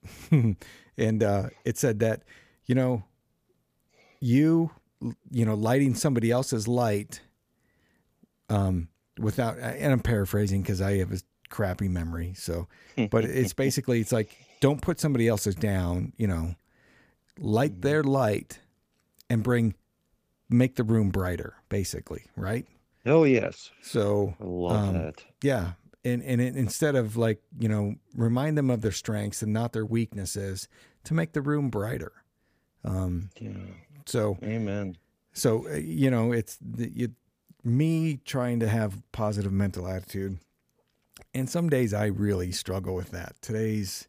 and uh it said that you know you you know lighting somebody else's light um without and i'm paraphrasing because i have a crappy memory so but it's basically it's like don't put somebody else's down you know light their light and bring make the room brighter basically right oh yes so I love um, that. yeah and and it, instead of like you know remind them of their strengths and not their weaknesses to make the room brighter um yeah. so amen so uh, you know it's the, you me trying to have positive mental attitude and some days i really struggle with that today's